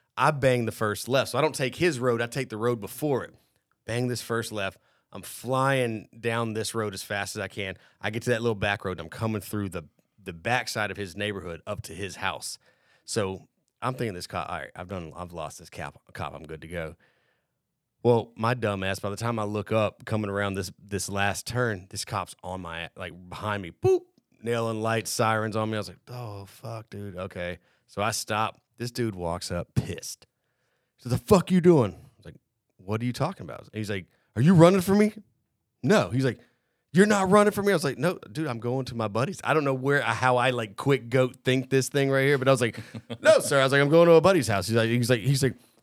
I bang the first left. So, I don't take his road. I take the road before it. Bang this first left. I'm flying down this road as fast as I can. I get to that little back road. I'm coming through the the backside of his neighborhood up to his house. So, I'm thinking this cop. All right, I've done. I've lost this cap, cop. I'm good to go. Well, my dumb ass, By the time I look up, coming around this this last turn, this cop's on my like behind me, boop, nailing lights, sirens on me. I was like, oh fuck, dude. Okay, so I stop. This dude walks up, pissed. So the fuck you doing? I was like, what are you talking about? And he's like, are you running for me? No. He's like, you're not running for me. I was like, no, dude, I'm going to my buddies. I don't know where how I like quick goat think this thing right here, but I was like, no, sir. I was like, I'm going to a buddy's house. He's like, he's like, he's like.